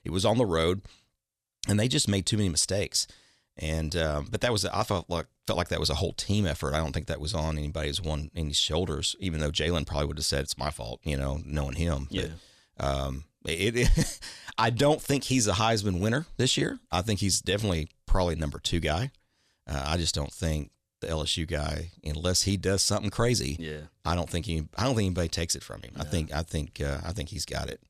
it was on the road and they just made too many mistakes and uh, but that was I felt like Felt like that was a whole team effort. I don't think that was on anybody's one in his shoulders. Even though Jalen probably would have said it's my fault, you know, knowing him. Yeah. But, um. It. it I don't think he's a Heisman winner this year. I think he's definitely probably number two guy. Uh, I just don't think the LSU guy, unless he does something crazy. Yeah. I don't think he, I don't think anybody takes it from him. No. I think. I think. Uh, I think he's got it.